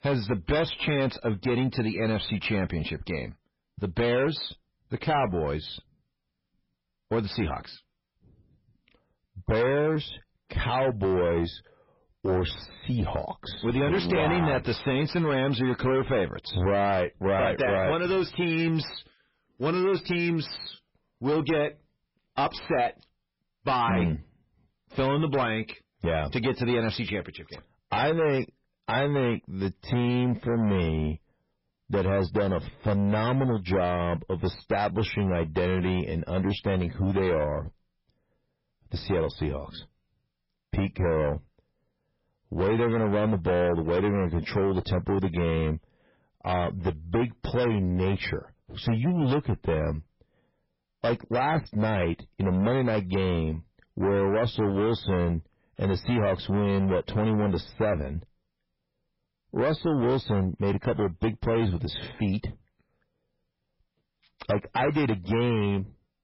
has the best chance of getting to the nfc championship game the bears the cowboys or the seahawks bears cowboys or seahawks with the understanding wow. that the saints and rams are your clear favorites right right but that right one of those teams one of those teams will get upset by mm. fill in the blank yeah. to get to the nfc championship game i think i think the team for me that has done a phenomenal job of establishing identity and understanding who they are the seattle seahawks pete carroll Way they're going to run the ball, the way they're going to control the tempo of the game, uh, the big play nature. So you look at them, like last night in a Monday night game where Russell Wilson and the Seahawks win what twenty one to seven. Russell Wilson made a couple of big plays with his feet. Like I did a game